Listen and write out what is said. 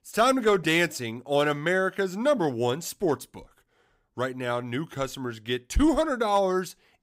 time to go dancing on america's number one sports book right now new customers get